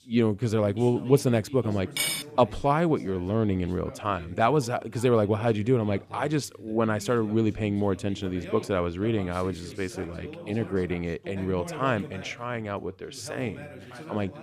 you know, because they're like, well, what's the next book? I'm like, apply what you're learning in real time. That was because they were like, well, how'd you do it? I'm like, I just when I started really paying more attention to these books that I was reading, I was just basically like integrating it in real time and trying out what they're saying. I'm like,